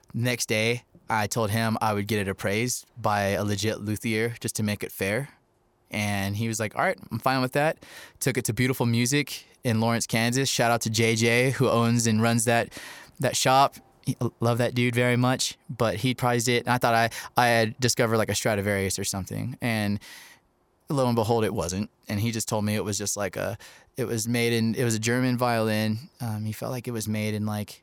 next day, i told him i would get it appraised by a legit luthier just to make it fair and he was like all right i'm fine with that took it to beautiful music in lawrence kansas shout out to jj who owns and runs that that shop he, love that dude very much but he prized it and i thought I, I had discovered like a stradivarius or something and lo and behold it wasn't and he just told me it was just like a it was made in it was a german violin um, he felt like it was made in like